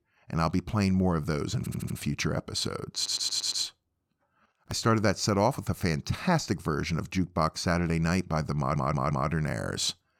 and i'll be playing more of those in future episodes i started that set off with a fantastic version of jukebox saturday night by the modern airs